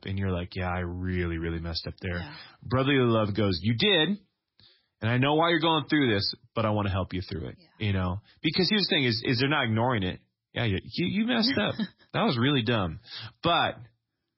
and you're like, yeah, I really, really messed up there. Yeah. Brotherly love goes, you did, and I know why you're going through this, but I want to help you through it, yeah. you know. Because here's the thing: is is they're not ignoring it. Yeah, you you messed up. that was really dumb, but